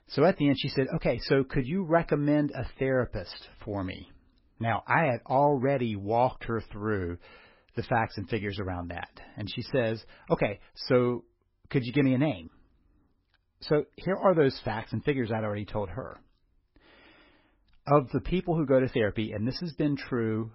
so at the end she said okay so could you recommend a therapist for me now i had already walked her through the facts and figures around that and she says okay so could you give me a name so, here are those facts and figures I'd already told her. Of the people who go to therapy, and this has been true